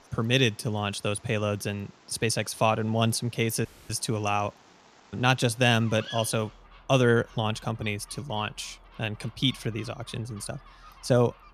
permitted to launch those payloads and spacex fought and won some cases to allow not just them but also other launch companies to launch and compete for these auctions and stuff so